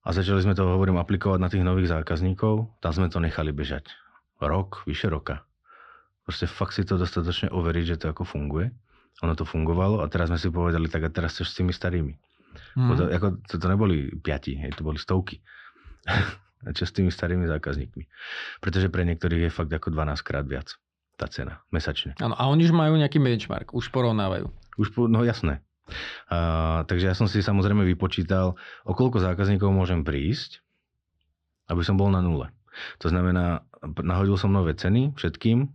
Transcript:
a začali sme to, hovorím, aplikovať na tých nových zákazníkov, tam sme to nechali bežať. Rok, vyše roka. Proste fakt si to dostatočne overiť, že to ako funguje. Ono to fungovalo a teraz sme si povedali, tak a teraz chceš s tými starými. Mhm. Bo to, ako, to, to, neboli piati, hej, to boli stovky. a čo s tými starými zákazníkmi. Pretože pre niektorých je fakt ako 12 krát viac tá cena, mesačne. Áno, a oni už majú nejaký benchmark, už porovnávajú. Už po, no jasné. A, takže ja som si samozrejme vypočítal, o koľko zákazníkov môžem prísť, aby som bol na nule. To znamená, nahodil som nové ceny, všetkým,